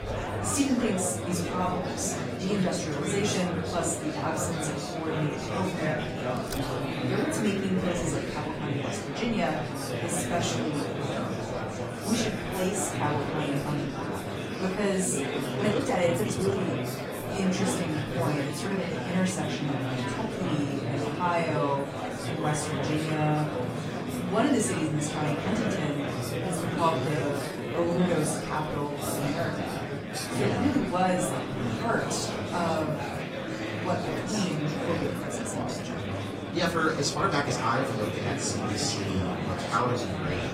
Stephen thinks these problems, deindustrialization plus the absence of a coordinated health campaign, they're what's making places like Cabell County, West Virginia, especially vulnerable. We should place Cabell County on the map because when I looked at it, it's at this really Interesting point. It's sort of at the intersection of Kentucky and Ohio and West Virginia. One of the cities in this county, Huntington, has been called the overdose capital of America. So yeah. it really was like the heart of what became the opioid crisis in Appalachia. Yeah, for as far back as I've looked at CDC mortality